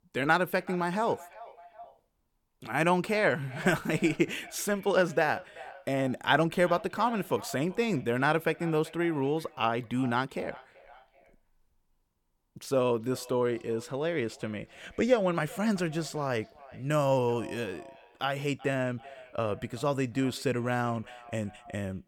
they're not affecting my health. I don't care. Simple as that. And I don't care about the common folks. Same thing. They're not affecting those three rules. I do not care. So this story is hilarious to me. But yeah, when my friends are just like, "No, uh, I hate them uh, because all they do is sit around and and